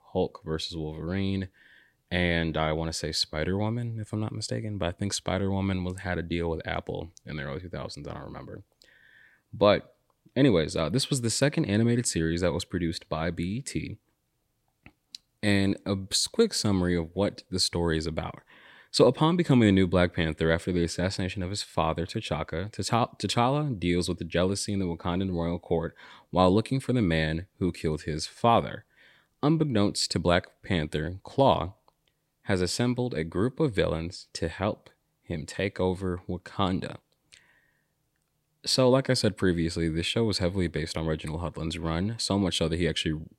Hulk versus Wolverine, and I want to say Spider Woman, if I'm not mistaken. But I think Spider Woman was had a deal with Apple in the early 2000s. I don't remember. But, anyways, uh, this was the second animated series that was produced by BET. And a quick summary of what the story is about. So, upon becoming a new Black Panther after the assassination of his father, T'Chaka, T'Challa deals with the jealousy in the Wakandan royal court while looking for the man who killed his father. Unbeknownst to Black Panther, Claw has assembled a group of villains to help him take over Wakanda. So, like I said previously, this show was heavily based on Reginald Hudlin's run, so much so that he actually